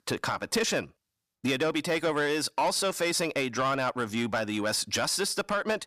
to competition the adobe takeover is also facing a drawn-out review by the u.s justice department